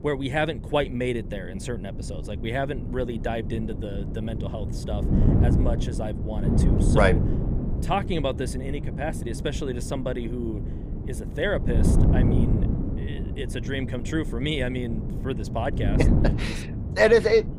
where we haven't quite made it there in certain episodes. Like we haven't really dived into the, the mental health stuff as much as I've wanted to. So right. talking about this in any capacity, especially to somebody who is a therapist, I mean it's a dream come true for me. I mean, for this podcast, and, it's,